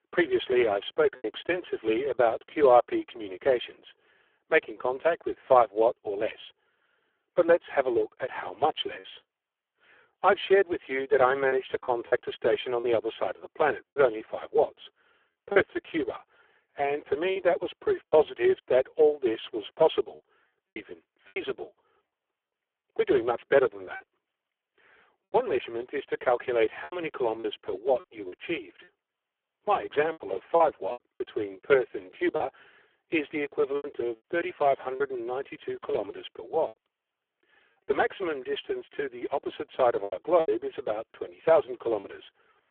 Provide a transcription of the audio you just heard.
Previously, I've spoken extensively about QRP communications, making contact with 5 watt or less. But let's have a look at how much less. I've shared with you that I managed to contact a station on the other side of the planet with only 5 watts, Perth to Cuba. And for me, that was proof positive that all this was possible, even feasible. We're doing much better than that. One measurement is to calculate how many kilometres per watt you achieved. My example of 5 watt between Perth and Cuba is the equivalent of 3,592 kilometres per watt. The maximum distance to the opposite side of our globe is about 20,000 kilometres,